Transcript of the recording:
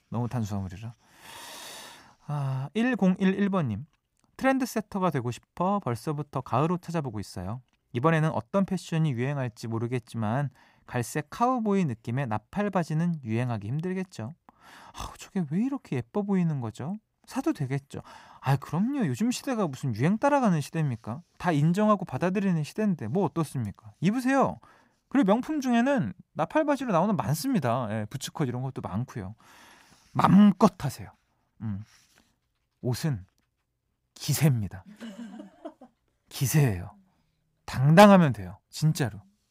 너무 탄수화물이죠. 아, 1011번 님. 트렌드 세터가 되고 싶어 벌써부터 가을 옷 찾아보고 있어요. 이번에는 어떤 패션이 유행할지 모르겠지만 갈색 카우보이 느낌의 나팔 바지는 유행하기 힘들겠죠. 아우, 저게 왜 이렇게 예뻐 보이는 거죠? 사도 되겠죠? 아 그럼요. 요즘 시대가 무슨 유행 따라가는 시대입니까? 다 인정하고 받아들이는 시대인데 뭐 어떻습니까? 입으세요. 그리고 명품 중에는 나팔 바지로 나오는 많습니다. 부츠컷 이런 것도 많고요. 마음껏 하세요. 음. 옷은 기세입니다. 기세예요. 당당하면 돼요. 진짜로.